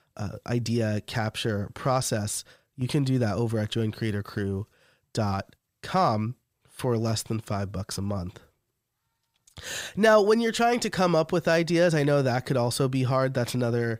idea capture process you can do that over at joincreatorcrew.com for less than five bucks a month now when you're trying to come up with ideas i know that could also be hard that's another